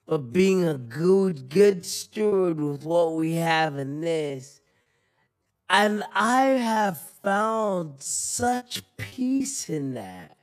but being a good, good steward with what we have in this. And I have found such peace in that.